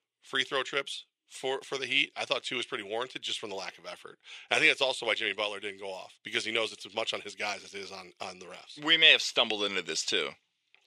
free throw trips. For, for the Heat, I thought two was pretty warranted just from the lack of effort. And I think that's also why Jimmy Butler didn't go off because he knows it's as much on his guys as it is on, on the rest. We may have stumbled into this too,